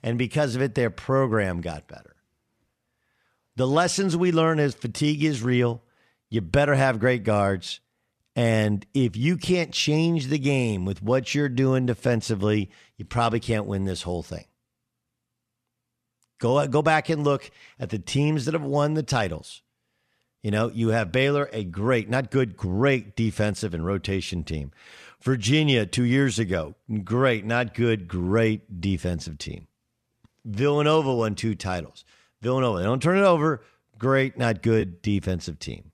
And because of it, their program got better. The lessons we learn is fatigue is real. You better have great guards. And if you can't change the game with what you're doing defensively, you probably can't win this whole thing. Go, go back and look at the teams that have won the titles. You know, you have Baylor, a great, not good, great defensive and rotation team. Virginia two years ago great not good great defensive team Villanova won two titles Villanova they don't turn it over great not good defensive team